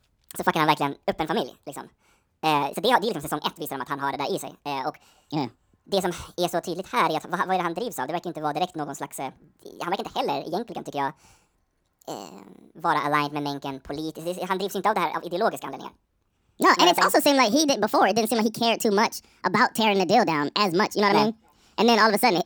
så fuckar han verkligen upp en familj. Liksom. Eh, så det, det är liksom säsong ett, visar de, att han har det där i sig. Eh, och mm. det som är så tydligt här är att vad, vad är det han drivs av? Det verkar ju inte vara direkt någon slags... Eh, han verkar inte heller egentligen, tycker jag. Eh, No, and, and it's saying. also seemed like he did before, it didn't seem like he cared too much about tearing the deal down as much, you know what Nej. I mean? And then all of a sudden,